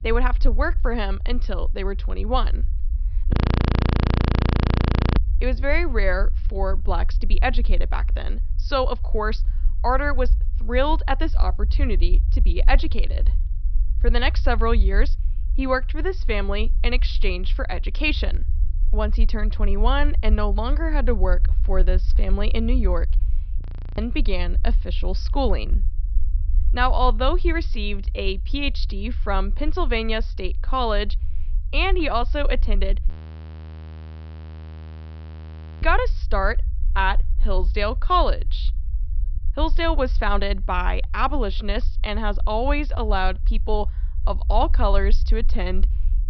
They would have to work for him until they were 21. Now, it was very rare for blacks to be educated back then, so of course, Arter was thrilled at this opportunity to be educated. For the next several years, he worked for this family in exchange for education. Once he turned 21 and no longer had to work for this family in New York, then began official schooling. Now, although he received a PhD from Pennsylvania State College, and he also attended got a start at Hillsdale College. Hillsdale was founded by abolitionists and has always allowed people Of all colors to attend,